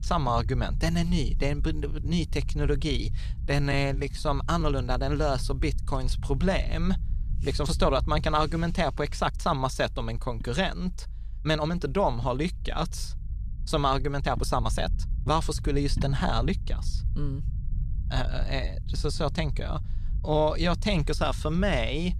samma argument. Den är ny, det är en b- ny teknologi. Den är liksom annorlunda, den löser Bitcoins problem. Liksom förstår du att man kan argumentera på exakt samma sätt om en konkurrent, men om inte de har lyckats, som argumenterar på samma sätt. Varför skulle just den här lyckas? Mm. Uh, uh, uh, så so, so tänker jag. Och jag tänker så här, för mig,